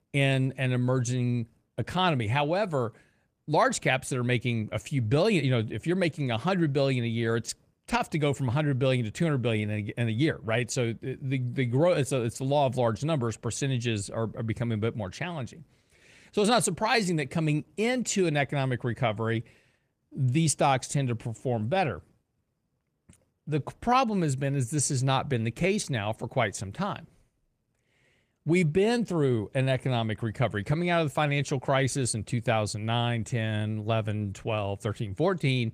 in an emerging economy. however, large caps that are making a few billion, you know, if you're making 100 billion a year, it's tough to go from 100 billion to 200 billion in a year, right? so the, the grow, it's, a, it's the law of large numbers. percentages are, are becoming a bit more challenging. so it's not surprising that coming into an economic recovery, these stocks tend to perform better the problem has been is this has not been the case now for quite some time we've been through an economic recovery coming out of the financial crisis in 2009 10 11 12 13 14